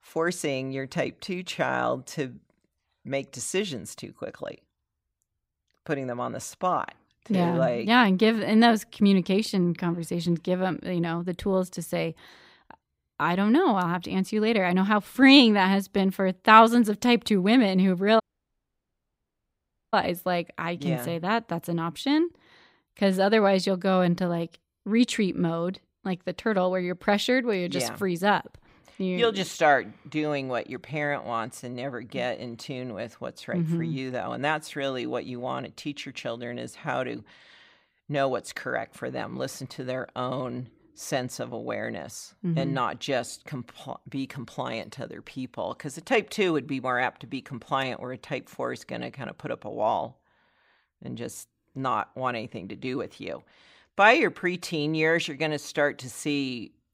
forcing your type two child to make decisions too quickly putting them on the spot to yeah. like yeah and give in those communication conversations give them you know the tools to say i don't know i'll have to answer you later i know how freeing that has been for thousands of type 2 women who've realized like i can yeah. say that that's an option cuz otherwise you'll go into like retreat mode like the turtle where you're pressured where you just yeah. freeze up you're You'll just start doing what your parent wants and never get in tune with what's right mm-hmm. for you, though. And that's really what you want to teach your children is how to know what's correct for them, listen to their own sense of awareness, mm-hmm. and not just compl- be compliant to other people. Because a Type Two would be more apt to be compliant, where a Type Four is going to kind of put up a wall and just not want anything to do with you. By your preteen years, you're going to start to see